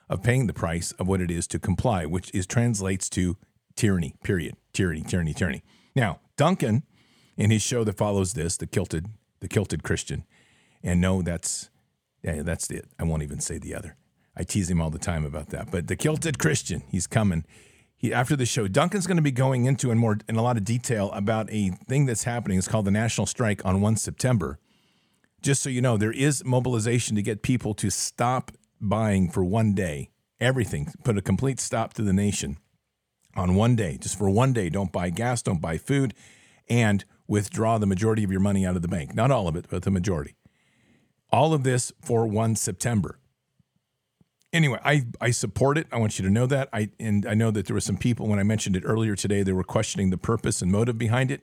of paying the price of what it is to comply which is translates to tyranny period tyranny tyranny tyranny now duncan in his show that follows this, the kilted, the kilted Christian, and no, that's, yeah, that's it. I won't even say the other. I tease him all the time about that. But the kilted Christian, he's coming. He after the show, Duncan's going to be going into and in more in a lot of detail about a thing that's happening. It's called the national strike on one September. Just so you know, there is mobilization to get people to stop buying for one day. Everything put a complete stop to the nation on one day, just for one day. Don't buy gas. Don't buy food and withdraw the majority of your money out of the bank not all of it but the majority all of this for 1 September anyway i i support it i want you to know that i and i know that there were some people when i mentioned it earlier today they were questioning the purpose and motive behind it